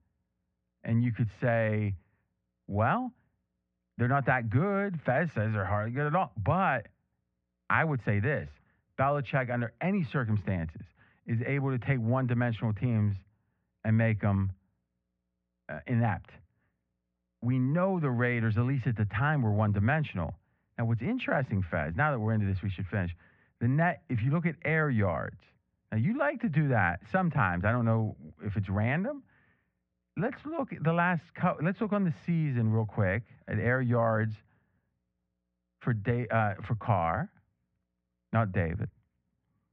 And you could say, well, they're not that good. Fez says they're hardly good at all. But I would say this. Belichick, under any circumstances, is able to take one-dimensional teams and make them uh, inept. We know the Raiders, at least at the time, were one-dimensional. Now, what's interesting, Fez? Now that we're into this, we should finish. The net. If you look at air yards, now you like to do that sometimes. I don't know if it's random. Let's look at the last couple. Let's look on the season real quick at air yards for day uh, for Carr, not David.